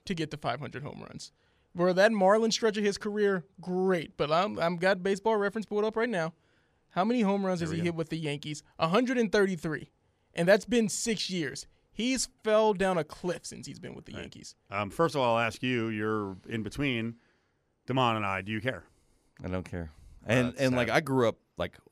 to get to 500 home runs? For that Marlon stretch of his career, great. But i I'm, I'm got baseball reference pulled up right now. How many home runs has he go. hit with the Yankees? 133. And that's been six years. He's fell down a cliff since he's been with the right. Yankees. Um, first of all, I'll ask you. You're in between. Damon and I, do you care? I don't care. Uh, and sad. And like, I grew up like.